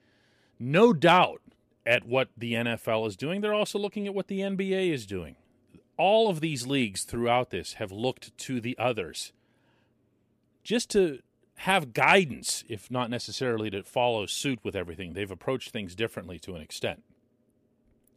no doubt, at what the NFL is doing, they're also looking at what the NBA is doing all of these leagues throughout this have looked to the others just to have guidance if not necessarily to follow suit with everything they've approached things differently to an extent